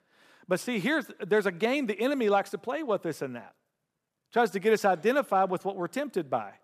But see, here's there's a game the enemy likes to play with this and that. It tries to get us identified with what we're tempted by.